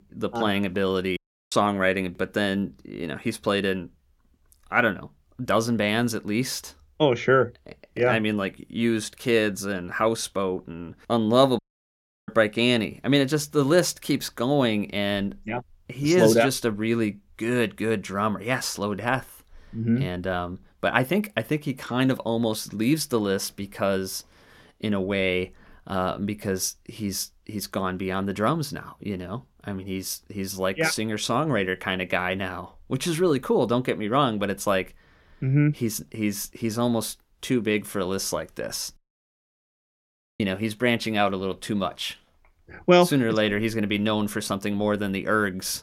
the playing ability, songwriting, but then, you know, he's played in, I don't know, a dozen bands at least. Oh, sure. Yeah. I mean, like used kids and houseboat and unlovable's dirt bike Annie. I mean, it just the list keeps going. And yeah. he is death. just a really good, good drummer. Yeah, slow death. Mm-hmm. And um, but I think I think he kind of almost leaves the list because, in a way, uh, because he's he's gone beyond the drums now. You know, I mean, he's he's like yeah. singer songwriter kind of guy now, which is really cool. Don't get me wrong, but it's like mm-hmm. he's he's he's almost too big for a list like this. you know, he's branching out a little too much. Well, sooner or it's... later he's going to be known for something more than the ergs.